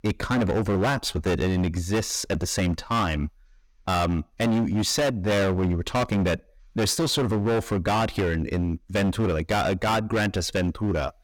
it kind of overlaps with it and it exists at the same time um, and you you said there where you were talking that there's still sort of a role for god here in, in ventura like god, uh, god grant us ventura